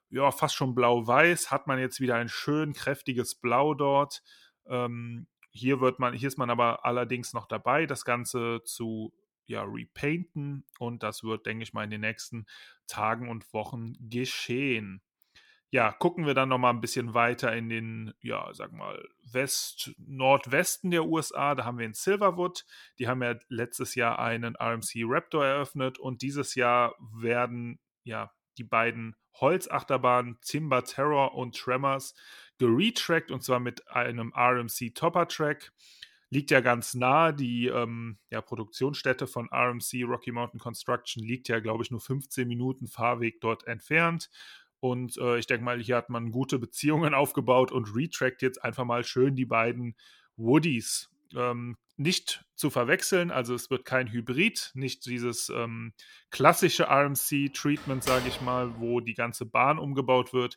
ja fast schon blau weiß hat man jetzt wieder ein schön kräftiges blau dort ähm, hier wird man hier ist man aber allerdings noch dabei das ganze zu ja, repainten und das wird denke ich mal in den nächsten Tagen und Wochen geschehen. Ja, gucken wir dann noch mal ein bisschen weiter in den ja, sagen mal West Nordwesten der USA, da haben wir in Silverwood, die haben ja letztes Jahr einen RMC Raptor eröffnet und dieses Jahr werden ja die beiden Holzachterbahn, Timber Terror und Tremors geretrackt und zwar mit einem RMC Topper Track. Liegt ja ganz nah, die ähm, ja, Produktionsstätte von RMC Rocky Mountain Construction liegt ja, glaube ich, nur 15 Minuten Fahrweg dort entfernt. Und äh, ich denke mal, hier hat man gute Beziehungen aufgebaut und retrackt jetzt einfach mal schön die beiden Woodies. Ähm, Nicht zu verwechseln, also es wird kein Hybrid, nicht dieses ähm, klassische RMC-Treatment, sage ich mal, wo die ganze Bahn umgebaut wird.